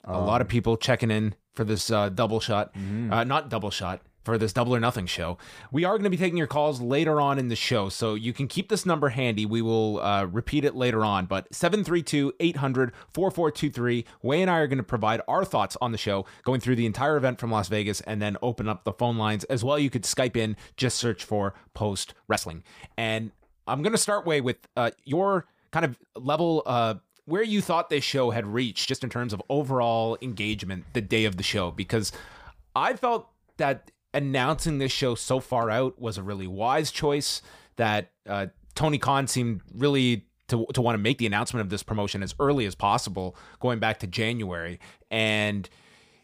A um, lot of people checking in for this uh, double shot. Mm-hmm. Uh, not double shot for this double or nothing show we are going to be taking your calls later on in the show so you can keep this number handy we will uh, repeat it later on but 732 800 4423 way and i are going to provide our thoughts on the show going through the entire event from las vegas and then open up the phone lines as well you could skype in just search for post wrestling and i'm going to start way with uh your kind of level uh where you thought this show had reached, just in terms of overall engagement, the day of the show, because I felt that announcing this show so far out was a really wise choice. That uh, Tony Khan seemed really to want to make the announcement of this promotion as early as possible, going back to January. And